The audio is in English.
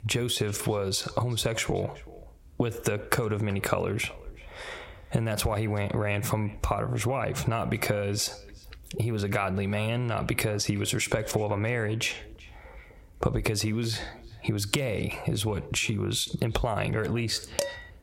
Joseph was homosexual with the coat of many colors and that's why he went ran from Potiphar's wife not because he was a godly man not because he was respectful of a marriage but because he was he was gay, is what she was implying, or at least